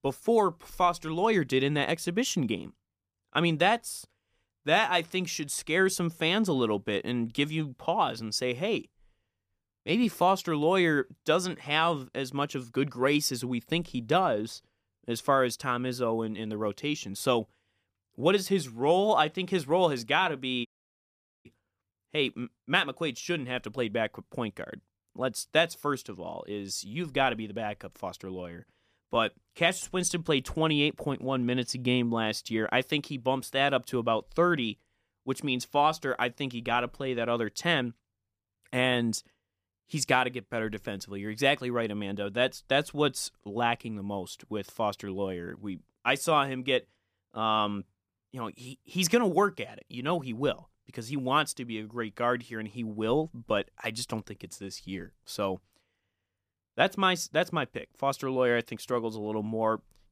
before Foster Lawyer did in that exhibition game. I mean that's that I think should scare some fans a little bit and give you pause and say, "Hey, maybe Foster Lawyer doesn't have as much of good grace as we think he does, as far as Tom Izzo and in, in the rotation." So, what is his role? I think his role has got to be, "Hey, M- Matt McQuaid shouldn't have to play backup point guard." Let's that's first of all is you've got to be the backup Foster Lawyer. But Cassius Winston played twenty eight point one minutes a game last year. I think he bumps that up to about thirty. Which means Foster, I think he gotta play that other ten and he's gotta get better defensively. You're exactly right, Amanda. That's that's what's lacking the most with Foster Lawyer. We I saw him get um you know, he he's gonna work at it. You know he will, because he wants to be a great guard here and he will, but I just don't think it's this year. So that's my that's my pick. Foster Lawyer, I think, struggles a little more.